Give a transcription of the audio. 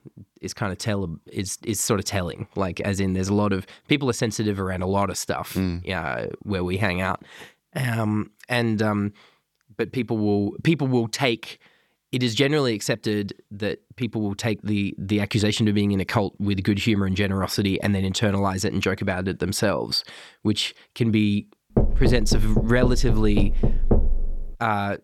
is kind of tell, is is sort of telling, like as in there's a lot of people are sensitive around a lot of stuff, mm. yeah, you know, where we hang out, um, and um, but people will people will take. It is generally accepted that people will take the the accusation of being in a cult with good humor and generosity, and then internalize it and joke about it themselves, which can be presents a relatively